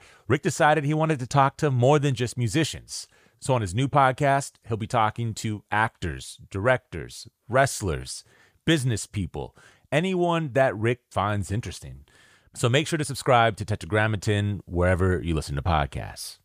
Rick decided he wanted to talk to more than just musicians. So on his new podcast, he'll be talking to actors, directors, wrestlers, business people, anyone that Rick finds interesting. So make sure to subscribe to Tetragrammaton wherever you listen to podcasts.